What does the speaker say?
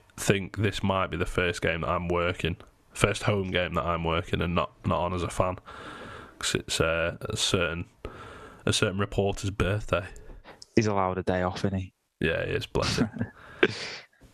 think this might be the first game that I'm working, first home game that I'm working, and not, not on as a fan, because it's uh, a certain a certain reporter's birthday. He's allowed a day off, isn't he? Yeah, he is.